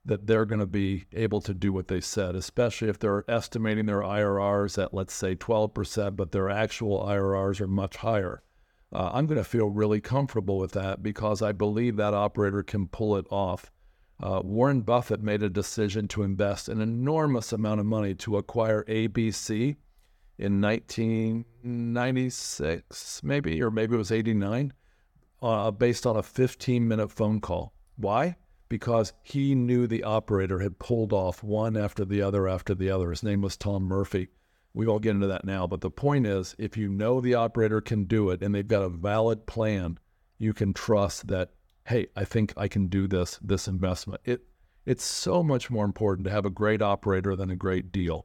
that they're going to be able to do what they said especially if they're estimating their irrs at let's say 12% but their actual irrs are much higher uh, i'm going to feel really comfortable with that because i believe that operator can pull it off uh, Warren Buffett made a decision to invest an enormous amount of money to acquire ABC in 1996, maybe, or maybe it was 89, uh, based on a 15 minute phone call. Why? Because he knew the operator had pulled off one after the other after the other. His name was Tom Murphy. We all get into that now. But the point is if you know the operator can do it and they've got a valid plan, you can trust that. Hey, I think I can do this, this investment. It it's so much more important to have a great operator than a great deal.